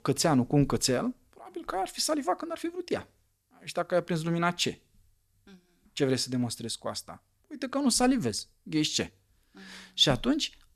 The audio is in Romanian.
cățeanul, cu un probabil că ar fi salivat când ar fi vrut ea. Și dacă a prins lumina ce? Ce vrei să demonstrezi cu asta? Uite că nu salivezi. Ghești ce? Și atunci,